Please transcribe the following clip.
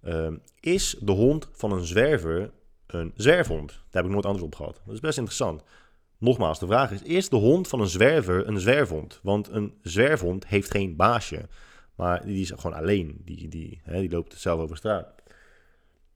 uh, is de hond van een zwerver. Een zwerfhond. Daar heb ik nooit anders op gehad. Dat is best interessant. Nogmaals, de vraag is: is de hond van een zwerver een zwerfhond? Want een zwerfhond heeft geen baasje. Maar die is gewoon alleen. Die, die, die, hè? die loopt zelf over straat.